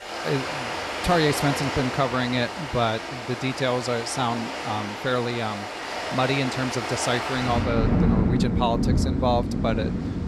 It, Tarje Svensson's been covering it, but the details are sound um, fairly um, muddy in terms of deciphering all the, the Norwegian politics involved. But it,